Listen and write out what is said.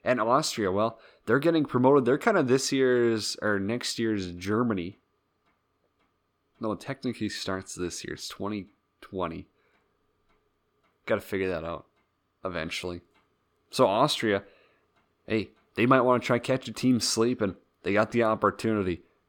And Austria, well, they're getting promoted. They're kind of this year's or next year's Germany. No, it technically starts this year. It's 2020. Got to figure that out eventually. So, Austria, hey, they might want to try catch a team sleeping. They got the opportunity.